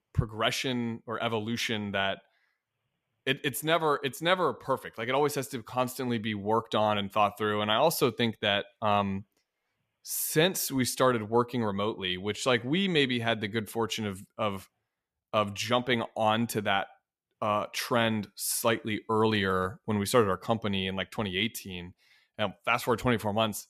progression or evolution that it, it's never it's never perfect. like it always has to constantly be worked on and thought through. and I also think that um, since we started working remotely, which like we maybe had the good fortune of of, of jumping onto to that uh, trend slightly earlier when we started our company in like 2018, and fast forward 24 months,